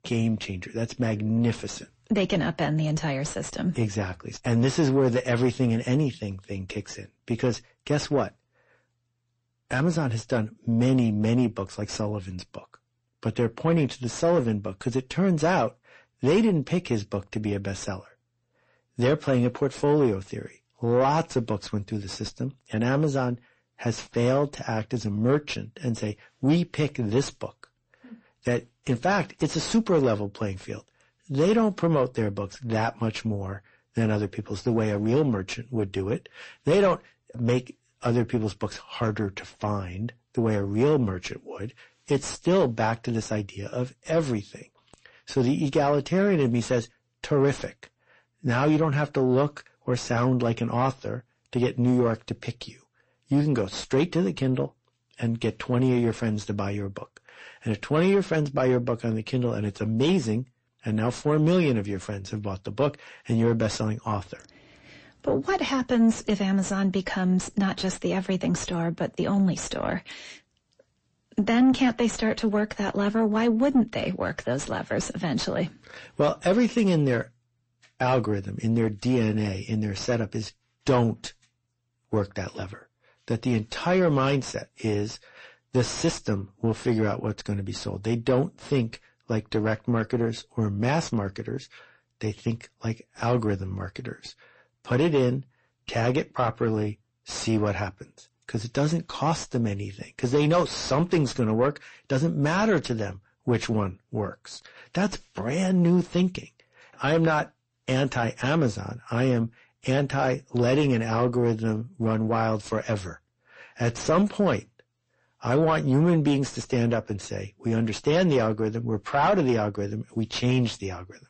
game changer. That's magnificent. They can upend the entire system. Exactly. And this is where the everything and anything thing kicks in because guess what? Amazon has done many, many books like Sullivan's book, but they're pointing to the Sullivan book because it turns out they didn't pick his book to be a bestseller. They're playing a portfolio theory. Lots of books went through the system, and Amazon has failed to act as a merchant and say, We pick this book. That, in fact, it's a super level playing field. They don't promote their books that much more than other people's the way a real merchant would do it. They don't make other people's books harder to find the way a real merchant would it's still back to this idea of everything so the egalitarian in me says terrific now you don't have to look or sound like an author to get new york to pick you you can go straight to the kindle and get 20 of your friends to buy your book and if 20 of your friends buy your book on the kindle and it's amazing and now 4 million of your friends have bought the book and you're a best-selling author but what happens if Amazon becomes not just the everything store, but the only store? Then can't they start to work that lever? Why wouldn't they work those levers eventually? Well, everything in their algorithm, in their DNA, in their setup is don't work that lever. That the entire mindset is the system will figure out what's going to be sold. They don't think like direct marketers or mass marketers, they think like algorithm marketers. Put it in, tag it properly, see what happens. Because it doesn't cost them anything. Because they know something's going to work. It doesn't matter to them which one works. That's brand new thinking. I am not anti Amazon. I am anti letting an algorithm run wild forever. At some point, I want human beings to stand up and say, we understand the algorithm, we're proud of the algorithm, we change the algorithm.